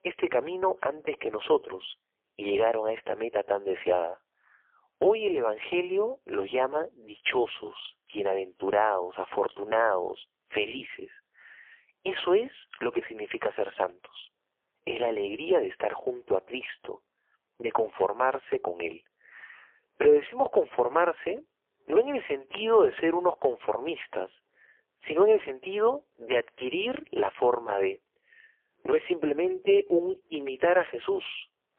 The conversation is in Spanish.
este camino antes que nosotros y llegaron a esta meta tan deseada. Hoy el Evangelio los llama dichosos, bienaventurados, afortunados, felices. Eso es lo que significa ser santos. Es la alegría de estar junto a Cristo, de conformarse con Él. Pero decimos conformarse no en el sentido de ser unos conformistas, sino en el sentido de adquirir la forma de... No es simplemente un imitar a Jesús,